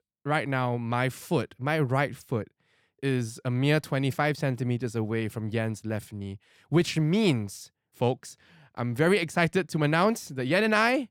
right now my foot, my right foot, is a mere twenty-five centimeters away from Yen's left knee, which means, folks, I'm very excited to announce that Yen and I